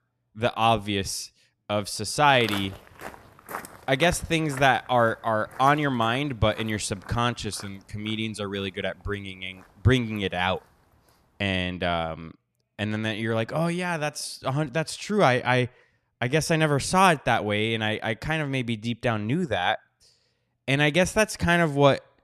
the obvious of society. I guess things that are, are on your mind, but in your subconscious, and comedians are really good at bringing in, bringing it out. And um, and then that you're like, oh yeah, that's that's true. I I, I guess I never saw it that way, and I, I kind of maybe deep down knew that. And I guess that's kind of what